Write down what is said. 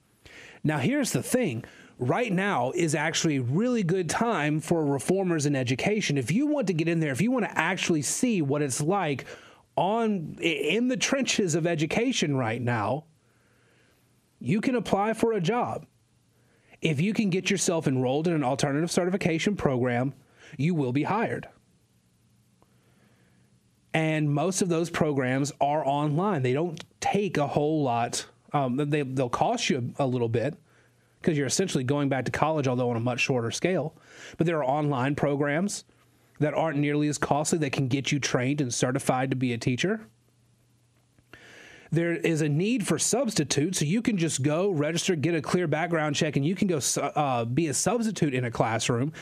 Now, here's the thing right now is actually a really good time for reformers in education. If you want to get in there, if you want to actually see what it's like on in the trenches of education right now, you can apply for a job. If you can get yourself enrolled in an alternative certification program, you will be hired. And most of those programs are online. They don't take a whole lot. Um, they, they'll cost you a, a little bit because you're essentially going back to college although on a much shorter scale. but there are online programs. That aren't nearly as costly that can get you trained and certified to be a teacher. There is a need for substitutes, so you can just go register, get a clear background check, and you can go uh, be a substitute in a classroom.